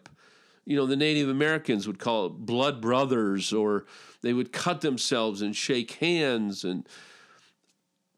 You know, the Native Americans would call it blood brothers, or they would cut themselves and shake hands. And